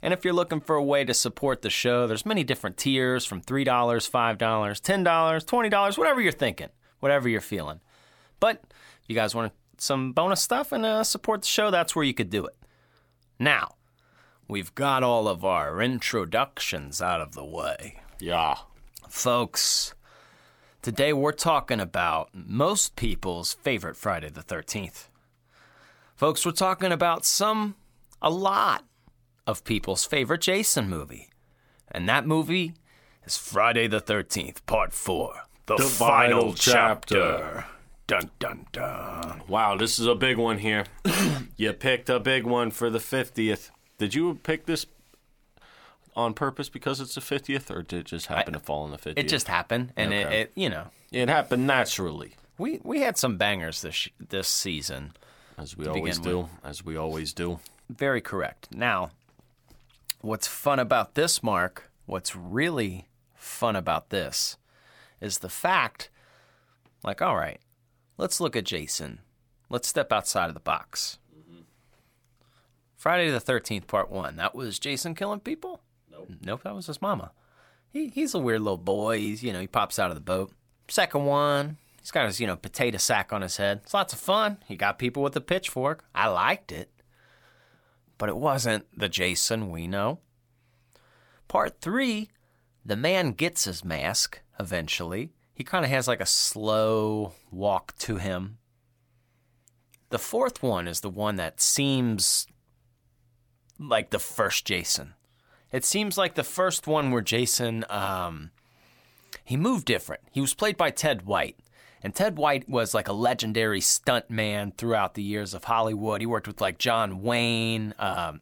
And if you're looking for a way to support the show, there's many different tiers from $3, $5, $10, $20, whatever you're thinking, whatever you're feeling. But if you guys want some bonus stuff and uh, support the show, that's where you could do it. Now, we've got all of our introductions out of the way. Yeah. Folks, today we're talking about most people's favorite Friday the 13th. Folks, we're talking about some a lot of people's favorite Jason movie, and that movie is Friday the Thirteenth Part Four, the, the final, final chapter. chapter. Dun dun dun! Wow, this is a big one here. you picked a big one for the fiftieth. Did you pick this on purpose because it's the fiftieth, or did it just happen I, to fall in the fiftieth? It just happened, and okay. it, it you know. It happened naturally. We we had some bangers this this season, as we always do. When, as we always do. Very correct. Now. What's fun about this, Mark? What's really fun about this, is the fact, like, all right, let's look at Jason. Let's step outside of the box. Mm-hmm. Friday the Thirteenth, Part One. That was Jason killing people. Nope. nope, that was his mama. He he's a weird little boy. He's you know he pops out of the boat. Second one, he's got his you know potato sack on his head. It's lots of fun. He got people with a pitchfork. I liked it but it wasn't the jason we know part three the man gets his mask eventually he kind of has like a slow walk to him the fourth one is the one that seems like the first jason it seems like the first one where jason um he moved different he was played by ted white and Ted White was like a legendary stuntman throughout the years of Hollywood. He worked with like John Wayne,